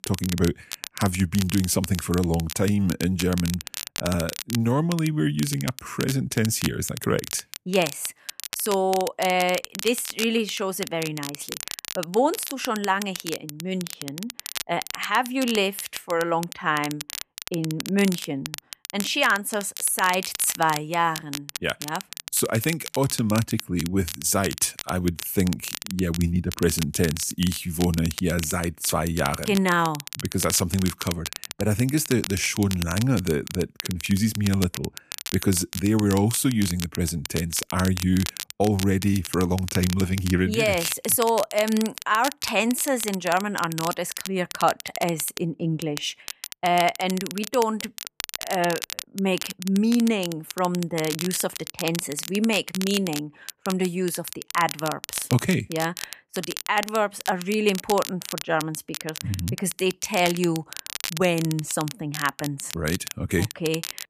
talking about have you been doing something for a long time in german uh normally we're using a present tense here is that correct yes so uh, this really shows it very nicely uh, wohnst du schon lange hier in münchen uh, have you lived for a long time in münchen and she answers seit zwei jahren. yeah. Ja? So, I think automatically with Zeit, I would think, yeah, we need a present tense. Ich wohne hier seit zwei Jahren. Genau. Because that's something we've covered. But I think it's the, the schon lange that, that confuses me a little, because there we're also using the present tense. Are you already for a long time living here in Germany? Yes. Munich? So, um, our tenses in German are not as clear cut as in English. Uh, and we don't. Uh, make meaning from the use of the tenses we make meaning from the use of the adverbs okay yeah so the adverbs are really important for german speakers mm-hmm. because they tell you when something happens right okay okay